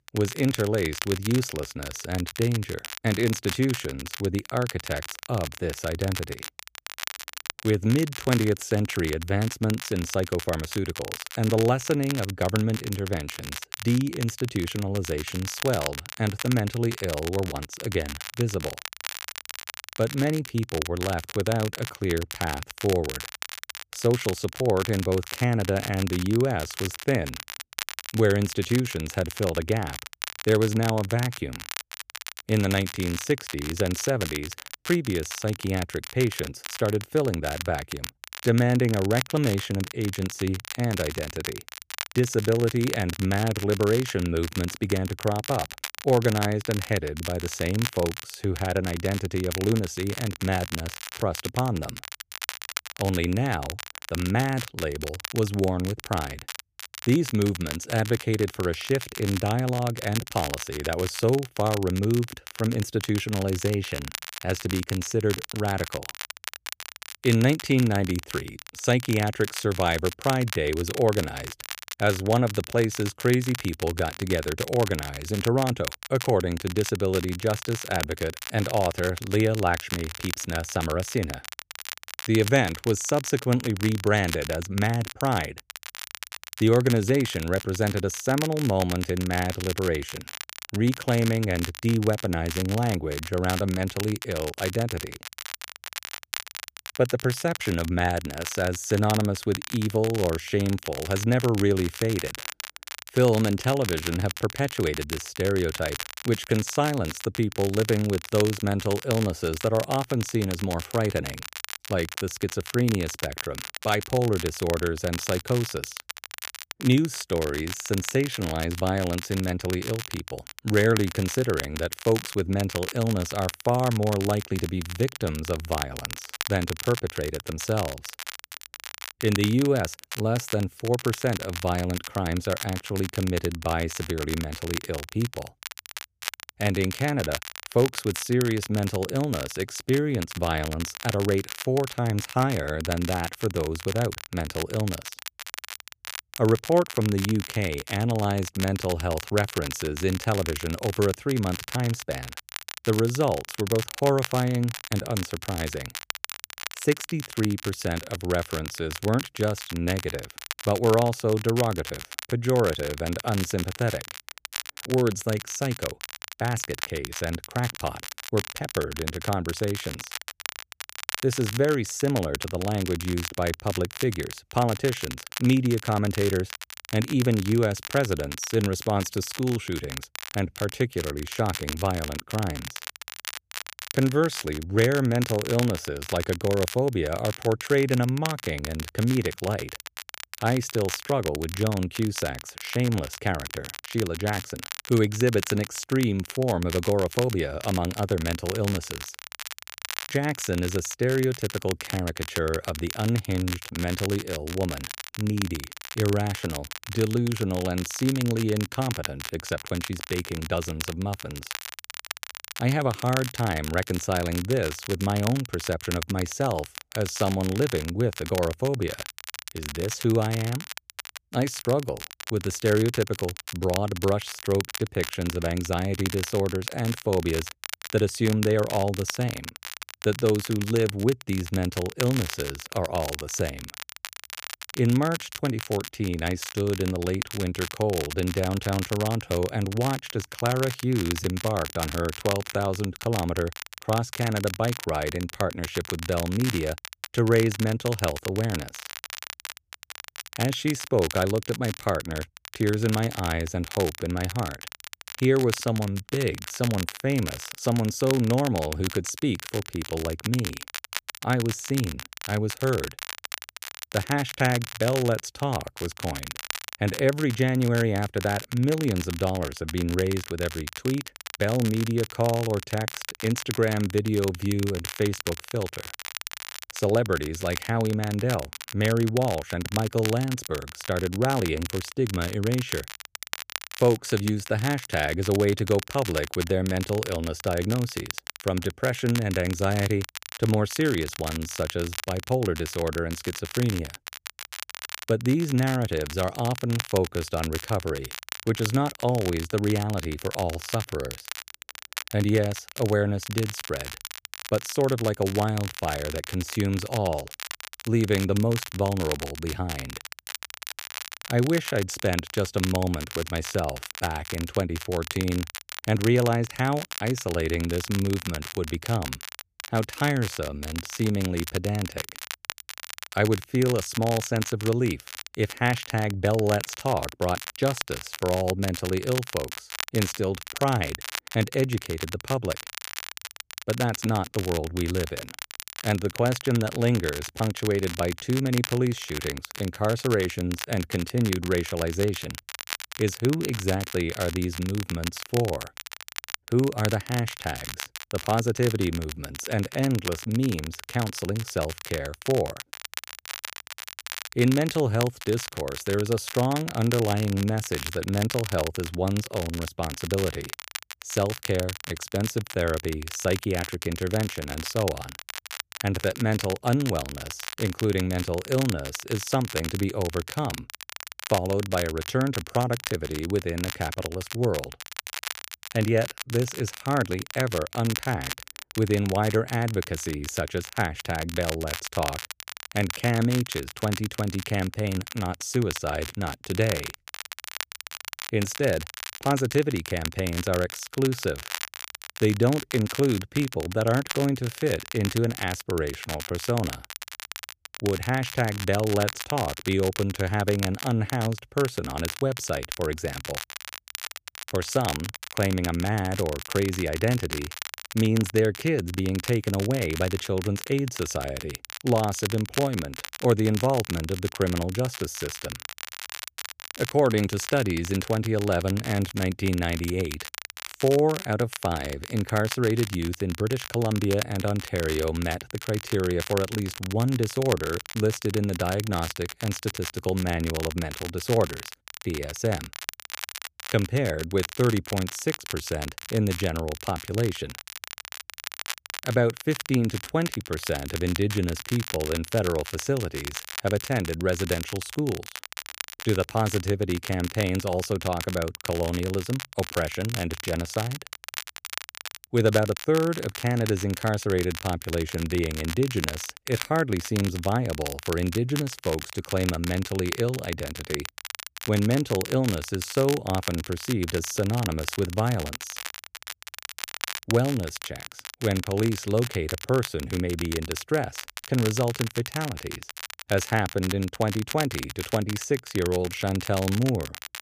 was interlaced with uselessness and danger, and institutions were the architects of this identity. With mid 20th century advancements in psychopharmaceuticals and the lessening of government interventions, deinstitutionalization swelled and the mentally ill were once again visible. But many people were left without a clear path forward. Social support in both Canada and the U.S. was thin. Where institutions had filled a gap, there was now a vacuum. In the 1960s and 70s, Previous psychiatric patients started filling that vacuum, demanding a reclamation of agency and identity. Disability and mad liberation movements began to crop up, organized and headed by the same folks who had an identity of lunacy and madness thrust upon them. Only now, the mad label was worn with pride. These movements advocated for a shift in dialogue and policy that was so far removed from institutionalization. As to be considered radical. In 1993, Psychiatric Survivor Pride Day was organized as one of the places crazy people got together to organize in Toronto, according to disability justice advocate and author Leah Lakshmi Peepsna Samarasena. The event was subsequently rebranded as Mad Pride. The organization represented a seminal moment in mad liberation. Reclaiming and de weaponizing language around a mentally ill identity. But the perception of madness as synonymous with evil or shameful has never really faded. Film and television have perpetuated this stereotype, which can silence the people living with those mental illnesses that are often seen as more frightening, like the schizophrenia spectrum, bipolar disorders, and psychosis. News stories sensationalize violence in mentally ill people, rarely considering that folks with mental illness are far more likely to be victims of violence than to perpetrate it themselves. In the U.S., less than 4% of violent crimes are actually committed by severely mentally ill people. And in Canada, folks with serious mental illness experience violence at a rate four times higher than that for those without mental illness. A report from the UK analyzed mental health references in television over a three month time span. The results were both horrifying and unsurprising. 63% of references weren't just negative, but were also derogative, pejorative, and unsympathetic. Words like psycho, basket case, and crackpot were peppered into conversations. This is very similar to the language used by public figures, politicians, media commentators, and even U.S. presidents in response to school shootings and particularly shocking violent crimes. Conversely, rare mental illnesses like agoraphobia are portrayed in a mocking and comedic light. I still struggle with Joan Cusack's shameless character, Sheila Jackson, who exhibits an extreme form of agoraphobia among other mental illnesses. Jackson is a stereotypical caricature of the unhinged, mentally ill woman, needy, irrational, delusional, and seemingly incompetent except when she's baking dozens of muffins. I have a hard time reconciling this with my own perception of myself as someone living with agoraphobia. Is this who I am? I struggle with the stereotypical, broad brushstroke depictions of anxiety disorders and phobias that assume they are all the same. That those who live with these mental illnesses are all the same. In March 2014, I stood in the late winter cold in downtown Toronto and watched as Clara Hughes embarked on her 12,000 kilometer cross Canada bike ride in partnership with Bell Media to raise mental health awareness. As she spoke, I looked at my partner, tears in my eyes, and hope in my heart. Here was someone big, someone famous, someone so normal who could speak for people like me. I was seen, I was heard. The hashtag BellLet'sTalk was coined, and every January after that, millions of dollars have been raised with every tweet, Bell Media call or text, Instagram video view, and Facebook filter. Celebrities like Howie Mandel, Mary Walsh, and Michael Landsberg started rallying for stigma erasure. Folks have used the hashtag as a way to go public with their mental illness diagnoses, from depression and anxiety to more serious ones such as bipolar disorder and schizophrenia. But these narratives are often focused on recovery, which is not always the reality for all sufferers. And yes, awareness did spread, but sort of like a wildfire that consumes all, leaving the most vulnerable behind. I wish I'd spent just a moment with myself back in 2014 and realized how isolating this movement would become, how tiresome and seemingly pedantic. I would feel a small sense of relief if hashtag Bell Let's Talk brought justice for all mentally ill folks, instilled pride, and educated the public. But that's not the world we live in. And the question that lingers, punctuated by too many police shootings, incarcerations, and continued racialization, is who exactly are these movements for? Who are the hashtags, the positivity movements, and endless memes counseling self care for? In mental health discourse, there is a strong underlying message that mental health is one's own responsibility self care, expensive therapy, psychiatric intervention, and so on and that mental unwellness, including mental illness, is something to be overcome, followed by a return to productivity within a capitalist world. And yet, this is hardly ever unpacked within wider advocacy such as Hashtag Bell Let's Talk and CAMH's 2020 campaign Not Suicide, Not Today. Instead, positivity campaigns are exclusive, they don't include people that aren't going to fit into an aspirational persona. Would hashtag Bell Let's Talk be open to having an unhoused person on its website, for example? For some, claiming a mad or crazy identity means their kids being taken away by the Children's Aid Society, loss of employment, or the involvement of the criminal justice system. According to studies in 2011 and 1998, Four out of five incarcerated youth in British Columbia and Ontario met the criteria for at least one disorder listed in the Diagnostic and Statistical Manual of Mental Disorders, DSM, compared with 30.6% in the general population. About 15 to 20% of Indigenous people in federal facilities have attended residential schools. Do the positivity campaigns also talk about colonialism, oppression, and genocide? With about a third of Canada's incarcerated population being Indigenous, it hardly seems viable for Indigenous folks to claim a mentally ill identity when mental illness is so often perceived as synonymous with violence. Wellness checks, when police locate a person who may be in distress, can result in fatalities as happened in 2020 to 26-year-old Chantelle Moore,